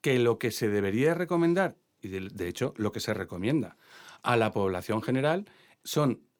que lo que se debería recomendar, y de, de hecho lo que se recomienda a la población general, son